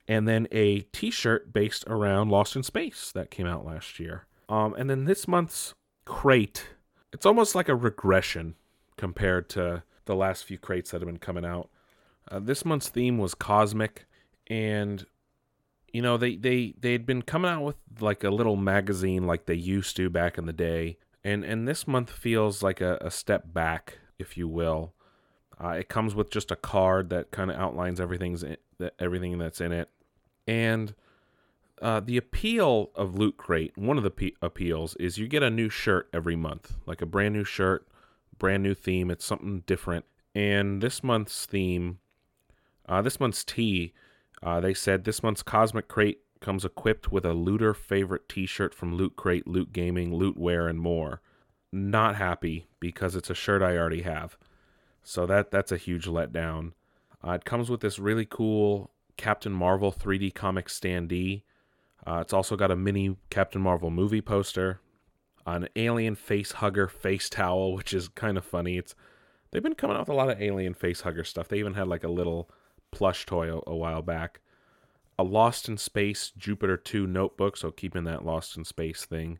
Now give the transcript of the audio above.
And then a t shirt based around Lost in Space that came out last year. Um, and then this month's crate, it's almost like a regression compared to the last few crates that have been coming out. Uh, this month's theme was cosmic and you know they they they'd been coming out with like a little magazine like they used to back in the day and and this month feels like a, a step back if you will uh, it comes with just a card that kind of outlines everything's in, everything that's in it and uh, the appeal of loot crate one of the pe- appeals is you get a new shirt every month like a brand new shirt brand new theme it's something different and this month's theme uh, this month's tea uh, they said this month's Cosmic Crate comes equipped with a looter favorite t shirt from Loot Crate, Loot Gaming, Loot Wear, and more. Not happy because it's a shirt I already have. So that that's a huge letdown. Uh, it comes with this really cool Captain Marvel 3D comic standee. Uh, it's also got a mini Captain Marvel movie poster, an alien face hugger face towel, which is kind of funny. It's They've been coming out with a lot of alien face hugger stuff. They even had like a little plush toy a, a while back a lost in space jupiter 2 notebook so keeping that lost in space thing